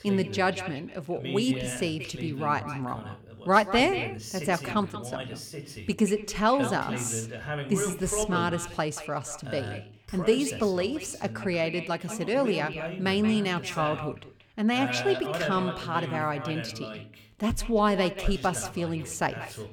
in the judgment of what we perceive to be right and wrong. Right there, that's our comfort zone because it tells us this is the smartest place for us to be. And these beliefs are created, like I said earlier, mainly in our childhood and they actually become part of our identity. That's why they keep us feeling safe